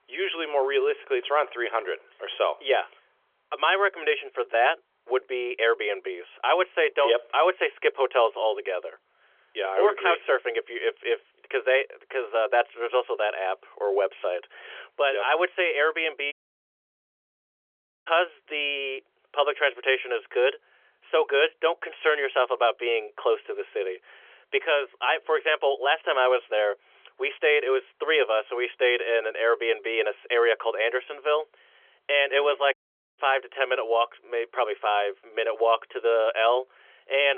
usually more realistically it's around 300 or so yeah my recommendation for that would be airbnbs i would say don't yep i would say skip hotels altogether yeah I or would couch agree. surfing if you if if because they because uh, that's there's also that app or website but yep. i would say airbnbs because the public transportation is good so good don't concern yourself about being close to the city because I, for example, last time I was there, we stayed. It was three of us, so we stayed in an Airbnb in an area called Andersonville, and it mm-hmm. was like five to ten minute walk, maybe probably five minute walk to the L,